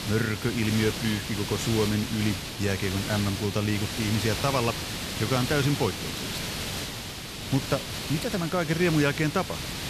Mörköilmiö pyyhki koko Suomen yli, mm MMK liikutti ihmisiä tavalla, joka on täysin poikkeuksellista. Mutta mitä tämän kaiken riemun jälkeen tapahtuu?